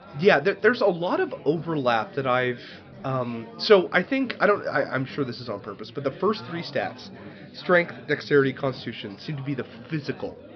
yeah there, there's a lot of overlap that i've um so i think i don't I, i'm sure this is on purpose but the first three stats strength dexterity constitution seem to be the physical